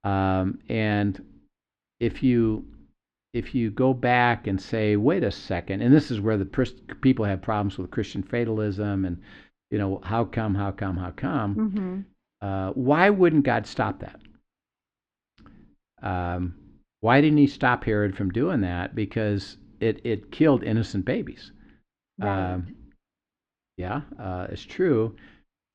and if you if you go back and say wait a second and this is where the pr- people have problems with christian fatalism and you know how come how come how come mm-hmm. uh, why wouldn't god stop that um, why didn't he stop herod from doing that because it, it killed innocent babies right. um, yeah uh, it's true